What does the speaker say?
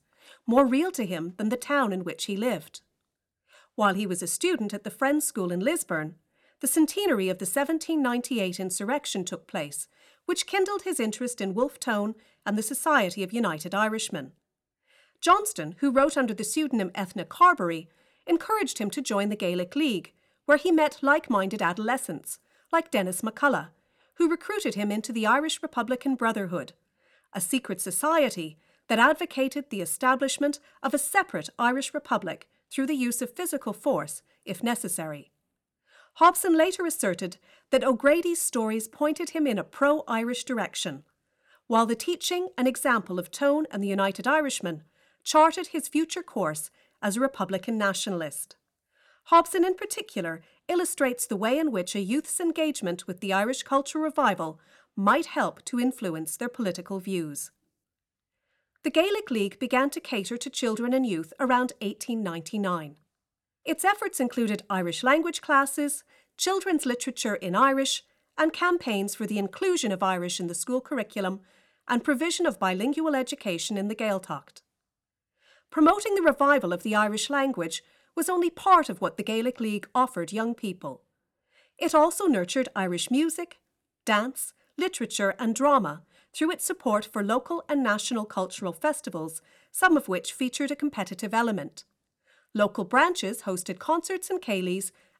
more real to him than the town in which he lived. While he was a student at the Friends' School in Lisburn, the centenary of the 1798 insurrection took place, which kindled his interest in Wolfe Tone and the Society of United Irishmen. Johnston, who wrote under the pseudonym Ethna Carberry, encouraged him to join the Gaelic League, where he met like minded adolescents. Like Dennis McCullough, who recruited him into the Irish Republican Brotherhood, a secret society that advocated the establishment of a separate Irish Republic through the use of physical force if necessary. Hobson later asserted that O'Grady's stories pointed him in a pro-Irish direction, while the teaching and example of Tone and the United Irishman charted his future course as a Republican nationalist. Hobson in particular illustrates the way in which a youth's engagement with the Irish cultural revival might help to influence their political views. The Gaelic League began to cater to children and youth around 1899. Its efforts included Irish language classes, children's literature in Irish, and campaigns for the inclusion of Irish in the school curriculum and provision of bilingual education in the Gaeltacht. Promoting the revival of the Irish language was only part of what the Gaelic League offered young people. It also nurtured Irish music, dance, literature, and drama through its support for local and national cultural festivals, some of which featured a competitive element. Local branches hosted concerts and Cayleys